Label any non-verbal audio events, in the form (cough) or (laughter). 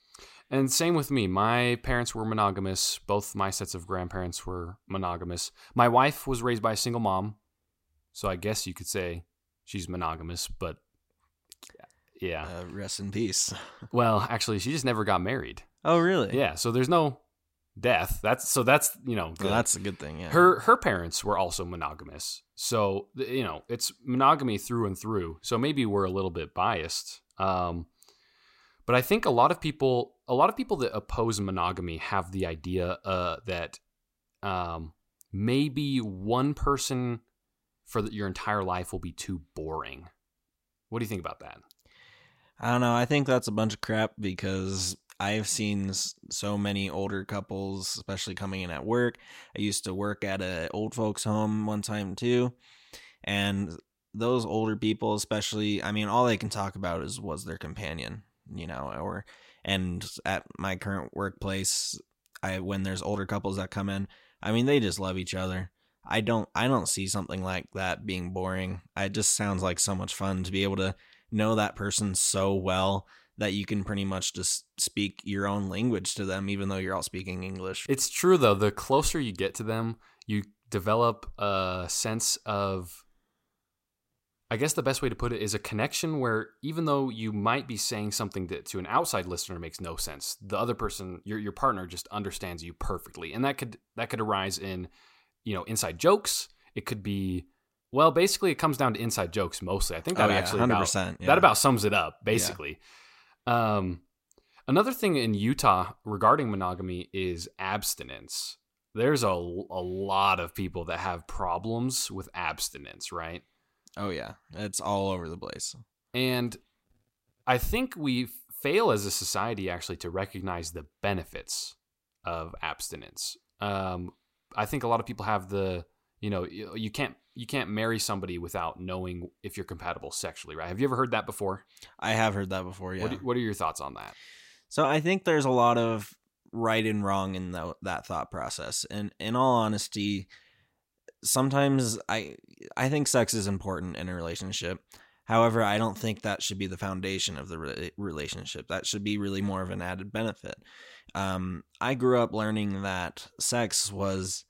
And same with me. My parents were monogamous. Both my sets of grandparents were monogamous. My wife was raised by a single mom. So I guess you could say she's monogamous, but yeah, uh, rest in peace. (laughs) well, actually, she just never got married. Oh, really? Yeah. So there's no death. That's so that's you know the, that's a good thing. Yeah. Her her parents were also monogamous, so you know it's monogamy through and through. So maybe we're a little bit biased, um, but I think a lot of people, a lot of people that oppose monogamy have the idea uh, that um, maybe one person. For your entire life will be too boring. What do you think about that? I don't know. I think that's a bunch of crap because I've seen so many older couples, especially coming in at work. I used to work at a old folks' home one time too, and those older people, especially—I mean, all they can talk about is was their companion, you know. Or and at my current workplace, I when there's older couples that come in, I mean, they just love each other. I don't. I don't see something like that being boring. It just sounds like so much fun to be able to know that person so well that you can pretty much just speak your own language to them, even though you're all speaking English. It's true, though. The closer you get to them, you develop a sense of. I guess the best way to put it is a connection where, even though you might be saying something that to an outside listener makes no sense, the other person, your your partner, just understands you perfectly, and that could that could arise in you know, inside jokes, it could be, well, basically it comes down to inside jokes. Mostly. I think that oh, actually, yeah, about, yeah. that about sums it up basically. Yeah. Um, another thing in Utah regarding monogamy is abstinence. There's a, a lot of people that have problems with abstinence, right? Oh yeah. It's all over the place. And I think we fail as a society actually to recognize the benefits of abstinence. Um, I think a lot of people have the, you know, you can't you can't marry somebody without knowing if you're compatible sexually, right? Have you ever heard that before? I have heard that before. Yeah. What, do, what are your thoughts on that? So I think there's a lot of right and wrong in the, that thought process, and in all honesty, sometimes I I think sex is important in a relationship. However, I don't think that should be the foundation of the re- relationship. That should be really more of an added benefit. Um, I grew up learning that sex was